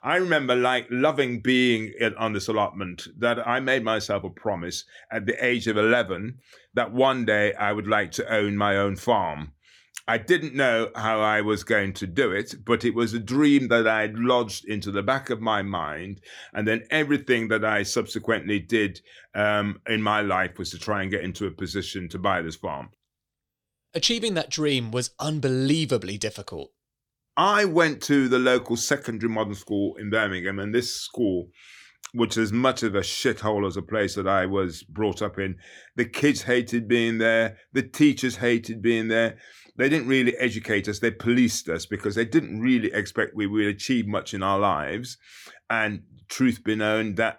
i remember like loving being on this allotment that i made myself a promise at the age of 11 that one day i would like to own my own farm I didn't know how I was going to do it, but it was a dream that I had lodged into the back of my mind. And then everything that I subsequently did um, in my life was to try and get into a position to buy this farm. Achieving that dream was unbelievably difficult. I went to the local secondary modern school in Birmingham, and this school, which is much of a shithole as a place that I was brought up in, the kids hated being there, the teachers hated being there. They didn't really educate us, they policed us because they didn't really expect we would achieve much in our lives. And truth be known, that